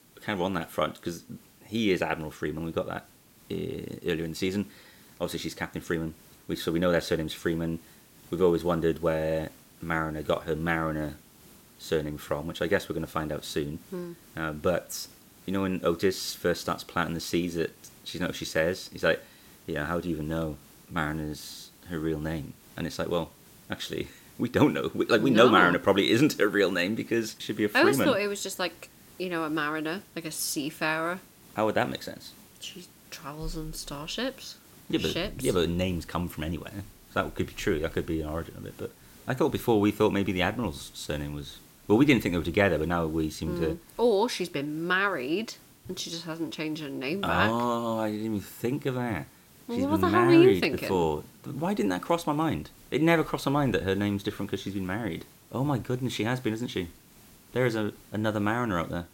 kind of on that front because he is Admiral Freeman we got that earlier in the season obviously she's Captain Freeman we so we know their surname's Freeman we've always wondered where Mariner got her Mariner Surname from which I guess we're going to find out soon. Hmm. Uh, but you know, when Otis first starts planting the seeds, that she's not what she says, he's like, you yeah, know, how do you even know Mariner's her real name? And it's like, Well, actually, we don't know, we, like, we no. know Mariner probably isn't her real name because she'd be a Freeman. I always thought it was just like, you know, a mariner, like a seafarer. How would that make sense? She travels on starships, yeah, but, ships, yeah, but names come from anywhere, so that could be true, that could be an origin of it. But I thought before we thought maybe the Admiral's surname was. Well, we didn't think they were together, but now we seem mm. to. Or she's been married and she just hasn't changed her name back. Oh, I didn't even think of that. Well, she's what been the hell married are you thinking? Before. Why didn't that cross my mind? It never crossed my mind that her name's different because she's been married. Oh my goodness, she has been, hasn't she? There is a, another Mariner out there.